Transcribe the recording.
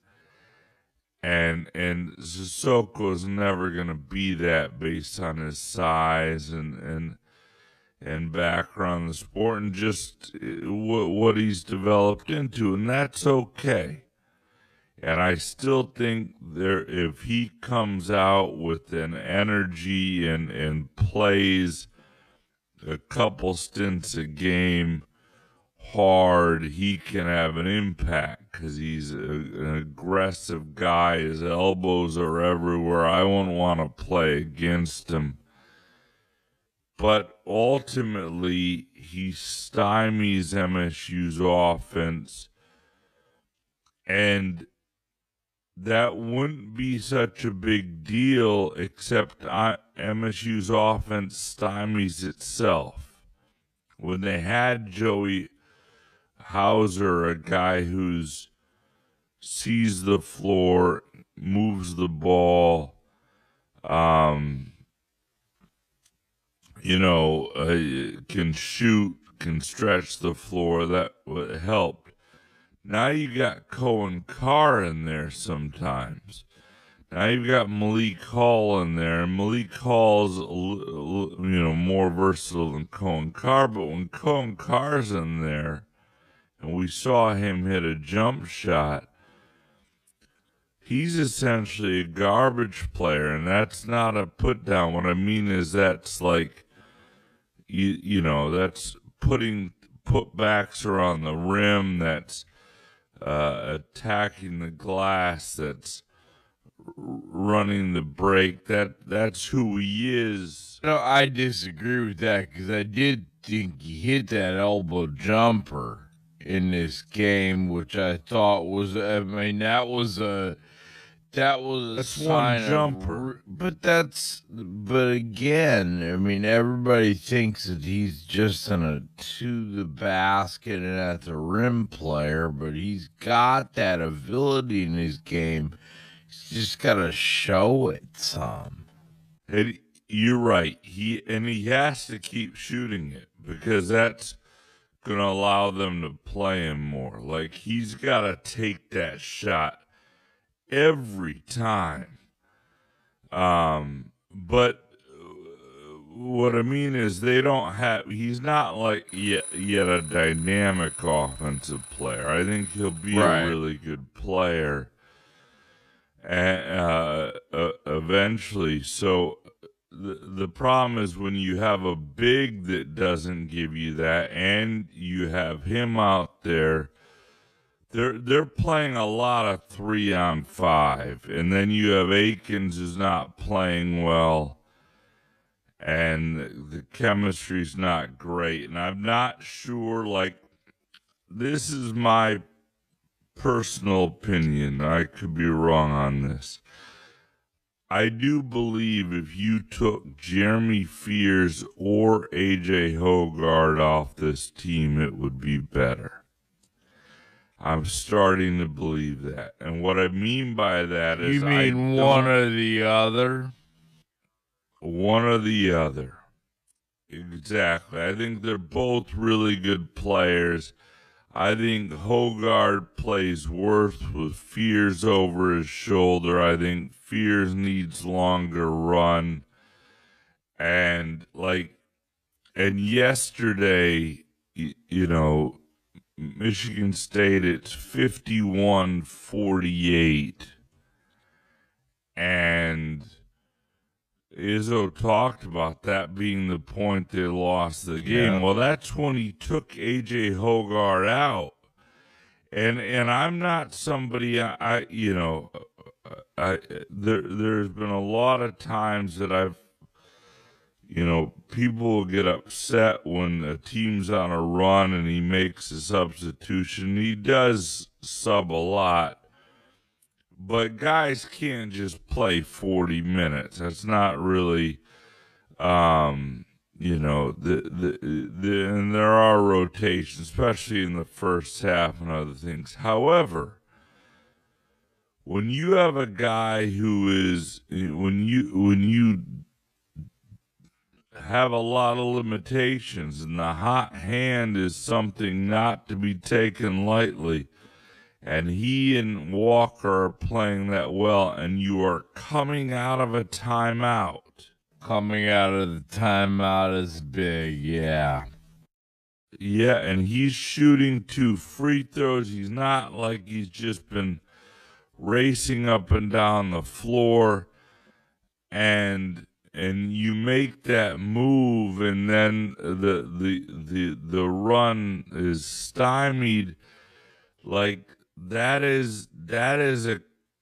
And, and Sissoko is never going to be that based on his size and, and and background in the sport and just what he's developed into. And that's okay. And I still think there, if he comes out with an energy and, and plays a couple stints a game hard, he can have an impact because he's a, an aggressive guy. His elbows are everywhere. I wouldn't want to play against him. But ultimately, he stymies MSU's offense. And that wouldn't be such a big deal, except I, MSU's offense stymies itself. When they had Joey Hauser, a guy who's sees the floor, moves the ball, um, you know, uh, can shoot, can stretch the floor, that helped. Now you got Cohen Carr in there. Sometimes now you've got Malik Hall in there, and Malik Hall's you know more versatile than Cohen Carr. But when Cohen Carr's in there, and we saw him hit a jump shot, he's essentially a garbage player, and that's not a put-down. What I mean is that's like. You, you know that's putting put putbacks around the rim. That's uh, attacking the glass. That's running the break. That that's who he is. No, I disagree with that because I did think he hit that elbow jumper in this game, which I thought was. I mean, that was a that was a that's sign one jumper. Of, but that's but again, I mean, everybody thinks that he's just in a to the basket and at the rim player, but he's got that ability in his game. He's just got to show it some. And you're right. He and he has to keep shooting it because that's going to allow them to play him more. Like he's got to take that shot every time. Um, but. What I mean is, they don't have. He's not like yet a dynamic offensive player. I think he'll be right. a really good player, uh, eventually. So the problem is when you have a big that doesn't give you that, and you have him out there, they're playing a lot of three on five, and then you have Akins is not playing well, and the chemistry's not great, and I'm not sure. Like this is my personal opinion. I could be wrong on this. I do believe if you took Jeremy Fears or AJ Hogard off this team, it would be better. I'm starting to believe that. And what I mean by that you is, you mean I one or the other. One or the other, exactly. I think they're both really good players. I think Hogard plays worse with Fears over his shoulder. I think Fears needs longer run, and like and yesterday, you know, Michigan State it's 51-48. and Izzo talked about that being the point they lost the game. Yeah. Well, that's when he took AJ Hogard out, and and I'm not somebody, I you know. I, there, there's been a lot of times that I've, you know, people will get upset when a team's on a run and he makes a substitution. He does sub a lot. But guys can't just play forty minutes. That's not really, um, you know. The, the, the, and there are rotations, especially in the first half and other things. However, when you have a guy who is when you when you have a lot of limitations, and the hot hand is something not to be taken lightly. And he and Walker are playing that well, and you are coming out of a timeout. Coming out of the timeout is big, yeah, yeah. And he's shooting two free throws. He's not like he's just been racing up and down the floor, and and you make that move, and then the the the, the run is stymied. Like that is that is a